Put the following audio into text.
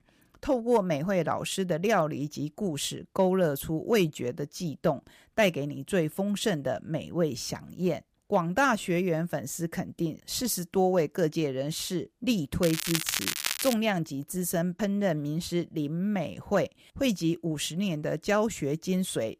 ，透过美惠老师的料理及故事，勾勒出味觉的悸动，带给你最丰盛的美味享宴。广大学员、粉丝肯定，四十多位各界人士力推支持，重量级资深烹饪名师林美惠，惠集五十年的教学精髓